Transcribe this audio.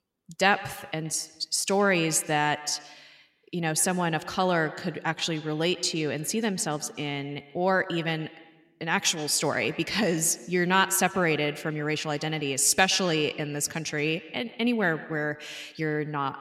depth and s- stories that you know someone of color could actually relate to and see themselves in or even an actual story because you're not separated from your racial identity especially in this country and anywhere where you're not